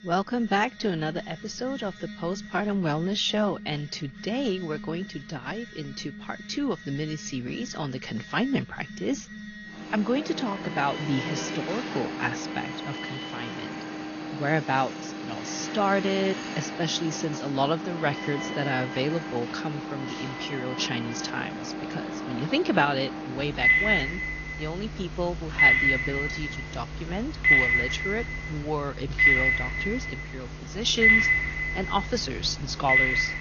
Welcome back to another episode of the Postpartum Wellness Show. And today we're going to dive into part two of the mini-series on the confinement practice. I'm going to talk about the historical aspect of confinement. Whereabouts it all started. Especially since a lot of the records that are available come from the imperial Chinese times. Because when you think about it, way back when, the only people who had the ability to document who were literate were imperial doctors, imperial physicians, and officers and scholars